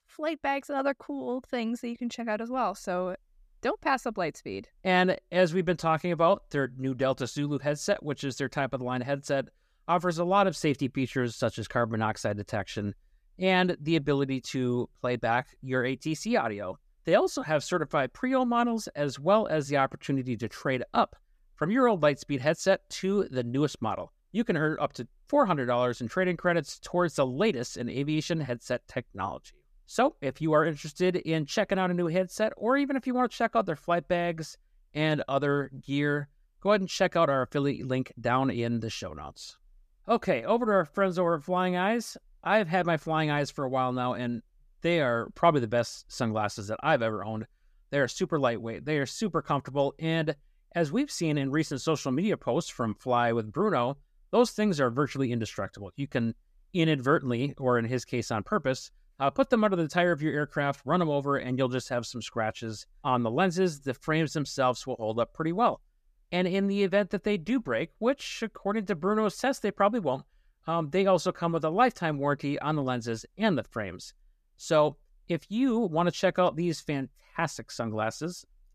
flight bags and other cool things that you can check out as well. So. Don't pass up Lightspeed. And as we've been talking about, their new Delta Zulu headset, which is their type of the line headset, offers a lot of safety features such as carbon monoxide detection and the ability to play back your ATC audio. They also have certified pre owned models as well as the opportunity to trade up from your old Lightspeed headset to the newest model. You can earn up to four hundred dollars in trading credits towards the latest in aviation headset technology. So, if you are interested in checking out a new headset, or even if you want to check out their flight bags and other gear, go ahead and check out our affiliate link down in the show notes. Okay, over to our friends over at Flying Eyes. I've had my Flying Eyes for a while now, and they are probably the best sunglasses that I've ever owned. They are super lightweight, they are super comfortable. And as we've seen in recent social media posts from Fly with Bruno, those things are virtually indestructible. You can inadvertently, or in his case, on purpose, uh, put them under the tire of your aircraft run them over and you'll just have some scratches on the lenses the frames themselves will hold up pretty well and in the event that they do break which according to bruno says they probably won't um, they also come with a lifetime warranty on the lenses and the frames so if you want to check out these fantastic sunglasses